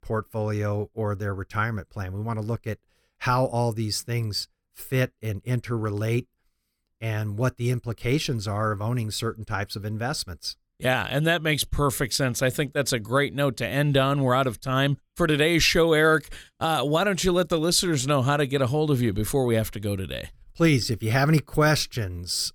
portfolio or their retirement plan. We want to look at how all these things fit and interrelate and what the implications are of owning certain types of investments. Yeah. And that makes perfect sense. I think that's a great note to end on. We're out of time for today's show, Eric. Uh, why don't you let the listeners know how to get a hold of you before we have to go today? Please, if you have any questions